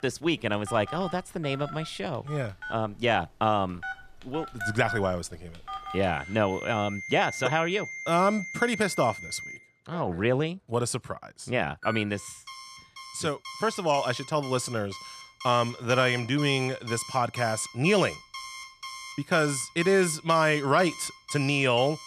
this week, and I was like, "Oh, that's the name of my show." Yeah. Um, yeah. Um, well, that's exactly why I was thinking of it yeah no um yeah so how are you i'm pretty pissed off this week oh really what a surprise yeah i mean this so first of all i should tell the listeners um, that i am doing this podcast kneeling because it is my right to kneel